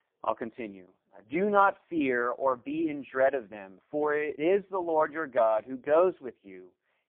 I'll continue. Do not fear or be in dread of them, for it is the Lord your God who goes with you.